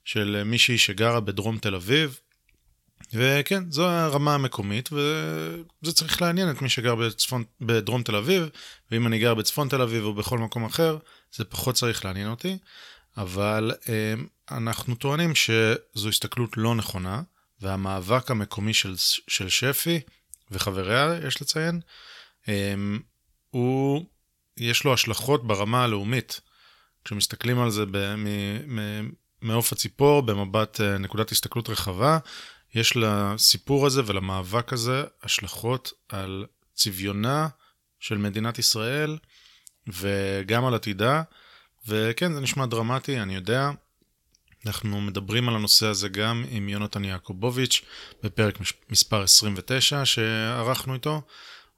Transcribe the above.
של מישהי שגרה בדרום תל אביב. וכן, זו הרמה המקומית, וזה צריך לעניין את מי שגר בצפון, בדרום תל אביב, ואם אני גר בצפון תל אביב או בכל מקום אחר, זה פחות צריך לעניין אותי. אבל הם, אנחנו טוענים שזו הסתכלות לא נכונה, והמאבק המקומי של, של שפי וחבריה, יש לציין, הם, הוא, יש לו השלכות ברמה הלאומית. כשמסתכלים על זה מעוף הציפור, במבט נקודת הסתכלות רחבה, יש לסיפור הזה ולמאבק הזה השלכות על צביונה של מדינת ישראל וגם על עתידה. וכן, זה נשמע דרמטי, אני יודע. אנחנו מדברים על הנושא הזה גם עם יונתן יעקובוביץ' בפרק מש, מספר 29 שערכנו איתו.